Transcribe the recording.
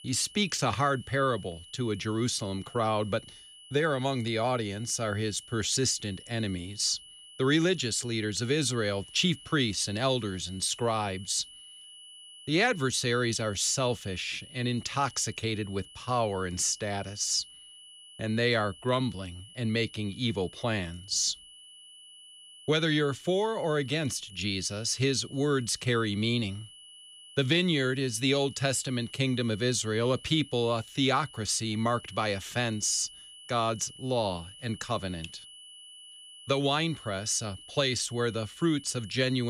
He speaks a hard parable to a Jerusalem crowd, but there among the audience are his persistent enemies, the religious leaders of Israel, chief priests and elders and scribes. The adversaries are selfish and intoxicated with power and status, and they are grumbling and making evil plans. Whether you're for or against Jesus, his words carry meaning. The vineyard is the Old Testament kingdom of Israel, a people, a theocracy marked by a fence, God's law and covenant. The winepress, a place where the fruits of